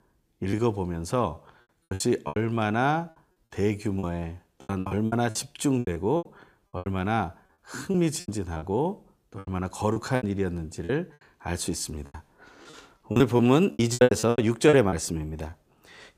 읽어보면서 그것이 얼마나 대규모의 또한 얼마나 집중되고 얼마나 흥미진진하고 또 얼마나 거룩한 일이었는지를 알수 있습니다. 오늘 본문 2절에서 6절의 말씀입니다.